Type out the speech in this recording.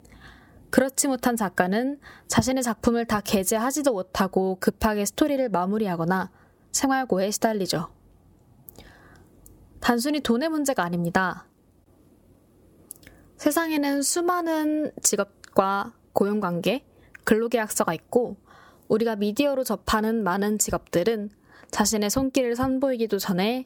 그렇지 못한 작가는 자신의 작품을 다 게재하지도 못하고 급하게 스토리를 마무리하거나 생활고에 시달리죠. 단순히 돈의 문제가 아닙니다. 세상에는 수많은 직업과 고용관계, 근로계약서가 있고 우리가 미디어로 접하는 많은 직업들은 자신의 손길을 선보이기도 전에